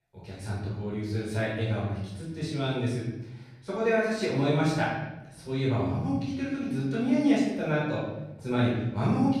お客さんと交流する際笑顔が引きつってしまうんですそこで私思いましたそういえばワンマンを聴いてる時ずっとニヤニヤしてたなとつまりワンマンを聞